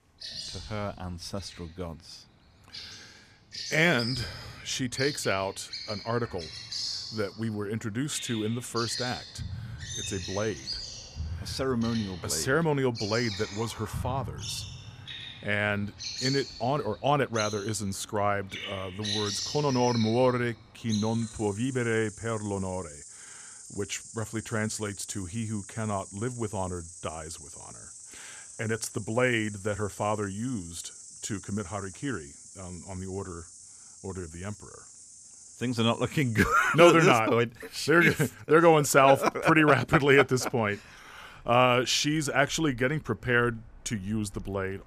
to her ancestral gods. And she takes out an article that we were introduced to in the first act. It's a blade, a ceremonial blade. A ceremonial blade that was her father's, and in it, on or on it rather, is inscribed uh, the words "Con honor muore muore, non può vivere per l'onore," which roughly translates to "He who cannot live with honor dies with honor." And it's the blade that her father used to commit harakiri on, on the order, order of the emperor. Things are not looking good. No, at they're this not. Point. They're, they're going south pretty rapidly at this point. Uh, she's actually getting prepared to use the blade